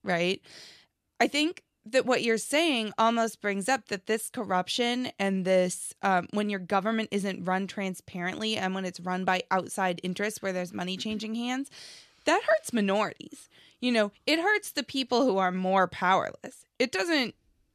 right i think that what you're saying almost brings up that this corruption and this um, when your government isn't run transparently and when it's run by outside interests where there's money changing hands that hurts minorities you know it hurts the people who are more powerless it doesn't